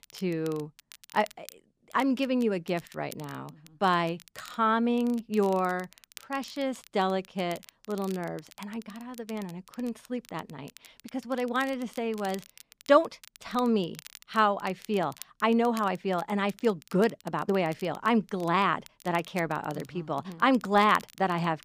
to, I, I, I'm giving you a gift right now mm-hmm. by calming your precious, delicate, little nerves and I got out of the van and I couldn't sleep that night because what I wanted to say was don't tell me how I feel I know how I feel and I feel good about the way I feel I'm glad that I care about other people mm-hmm. I'm glad that I have